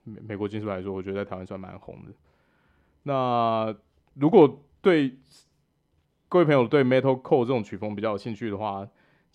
美国金属团来说，我觉得在台湾算蛮红的。那如果对各位朋友对 Metal Core 这种曲风比较有兴趣的话，